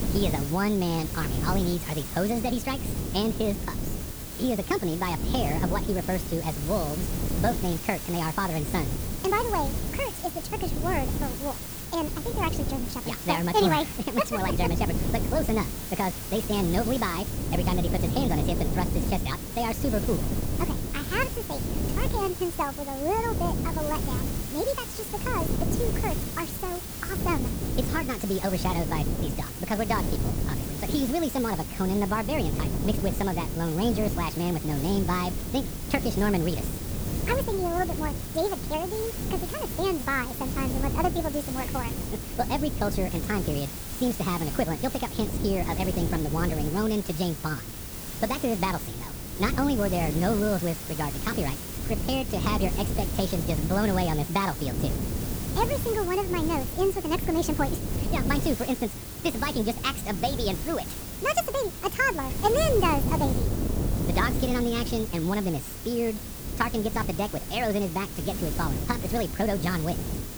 he is a one man army all he needs are these poses that he strikes and his pups he is accompanied by a pair of what he refers to as wolves both named kurt and they are father and son. and by the way. Kurt is the Turkish word for wolf. And I think they're actually German shepherds. Yeah, they are much anyway, more, they're much more like German shepherds, but close enough because they stand nobly by every time that he puts his hands on his hips and thrusts his chest out. They are super cool. Okay, I have to say here, Tarkan himself was a little bit of a letdown. Maybe that's just because the two Kurts are so awesome. It's hard not to be overshadowed by these dogs because we're dog people, obviously. But he's really somewhat of a Conan the Barbarian type, mixed with some of that Lone Ranger slash Man with No Name vibe. Think Turkish Norman Reedus. I was thinking a little bit more David Carradine, cause he kind of stands by sometimes and lets other people do some work for him. well, every culture and time period. Seems to have an equivalent. You'll pick up hints here of everything from the wandering Ronin to James Bond. But back to this battle scene, though. Not only were there no rules with regard to copyright, prepared to have your expectations just blown away on this battlefield, too. Every single one of my notes ends with an exclamation point. yeah, mine too. For instance, this Viking just axed a baby and threw it. Not just a baby, a toddler, and then does a baby. The dogs get in on the action and one of them is speared. Tarkin gets off the deck with arrows in his back to get to his fallen pup. It's really proto John Wick.